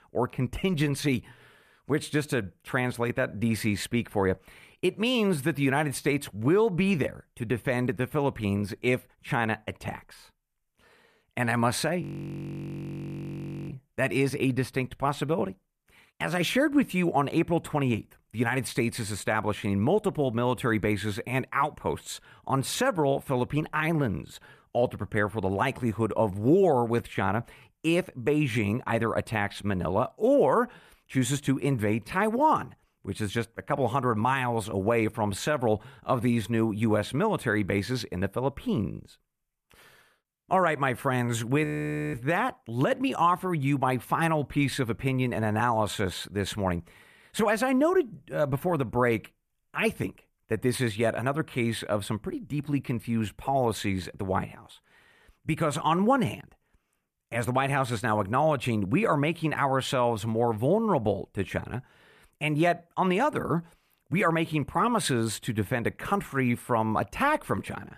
or contingency which just to translate that dc speak for you it means that the united states will be there to defend the philippines if china attacks and i must say that is a distinct possibility as I shared with you on April 28th, the United States is establishing multiple military bases and outposts on several Philippine islands, all to prepare for the likelihood of war with China if Beijing either attacks Manila or chooses to invade Taiwan, which is just a couple hundred miles away from several of these new U.S. military bases in the Philippines. All right, my friends, with that, let me offer you my final piece of opinion and analysis this morning. So, as I noted uh, before the break, I think that this is yet another case of some pretty deeply confused policies at the White House. Because, on one hand, as the White House is now acknowledging, we are making ourselves more vulnerable to China. And yet, on the other, we are making promises to defend a country from attack from China.